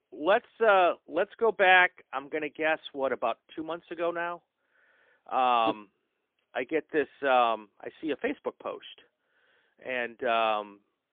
let's uh, let's go back. I'm gonna guess what about two months ago now. Um, I get this. Um, I see a Facebook post, and um,